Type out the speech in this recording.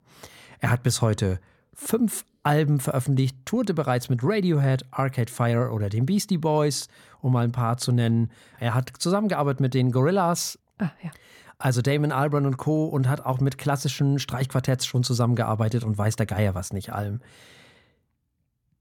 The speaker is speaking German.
Er hat bis heute fünf Alben veröffentlicht, tourte bereits mit Radiohead, Arcade Fire oder den Beastie Boys, um mal ein paar zu nennen. Er hat zusammengearbeitet mit den Gorillas, Ach, ja. also Damon Albarn und Co. und hat auch mit klassischen Streichquartetts schon zusammengearbeitet und weiß der Geier was nicht allem.